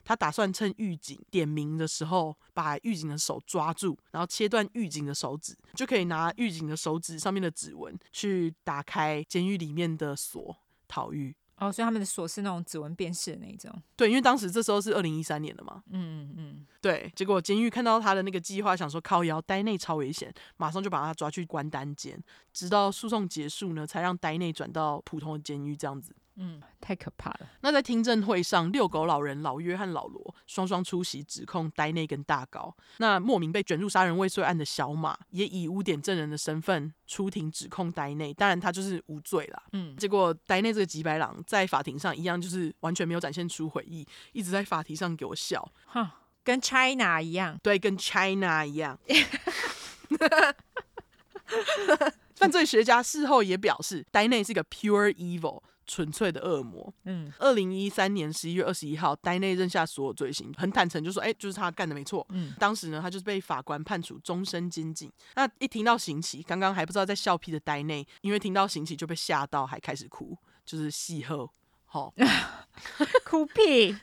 他打算趁狱警点名的时候，把狱警的手抓住，然后切断狱警的手指，就可以拿狱警的手指上面的指纹去打开监狱里面的锁，逃狱。哦，所以他们的锁是那种指纹辨识的那一种。对，因为当时这时候是二零一三年的嘛。嗯嗯。对，结果监狱看到他的那个计划，想说靠腰，呆内超危险，马上就把他抓去关单间，直到诉讼结束呢，才让呆内转到普通的监狱这样子。嗯，太可怕了。那在听证会上，遛狗老人老约翰、老罗双双出席，指控呆内跟大高。那莫名被卷入杀人未遂案的小马，也以污点证人的身份出庭指控呆内。当然，他就是无罪了。嗯，结果呆内这个吉百郎在法庭上一样，就是完全没有展现出悔意，一直在法庭上给我笑。哈、哦，跟 China 一样。对，跟 China 一样。犯罪学家事后也表示，呆、嗯、内是一个 pure evil 纯粹的恶魔。嗯，二零一三年十一月二十一号，呆内认下所有罪行，很坦诚就说：“哎、欸，就是他干的，没错。”嗯，当时呢，他就是被法官判处终身监禁。那一听到刑期，刚刚还不知道在笑屁的呆内，因为听到刑期就被吓到，还开始哭，就是戏后，好、哦啊、哭屁，